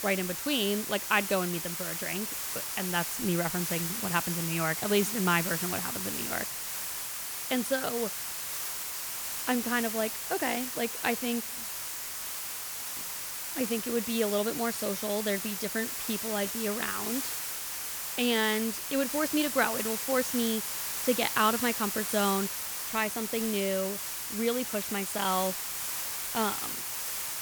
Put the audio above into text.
right in between, like, I'd go and meet them for a drink. And that's me referencing what happens in New York, at least in my version, of what happens in New York. And so I'm kind of like, okay, like, I think. I think it would be a little bit more social there'd be different people I'd be around and it would force me to grow it will force me to get out of my comfort zone try something new really push myself um,